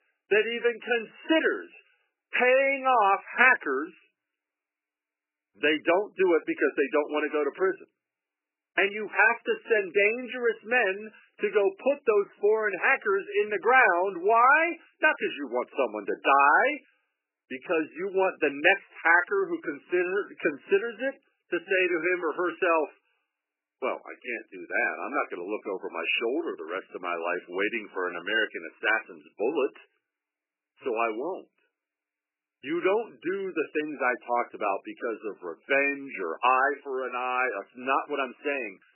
that even considers paying off hackers they don't do it because they don't want to go to prison and you have to send dangerous men to go put those foreign hackers in the ground. Why? Not because you want someone to die, because you want the next hacker who considers considers it to say to him or herself, Well, I can't do that. I'm not gonna look over my shoulder the rest of my life waiting for an American assassin's bullet. So I won't. You don't do the things I talked about because of revenge or eye for an eye. That's not what I'm saying.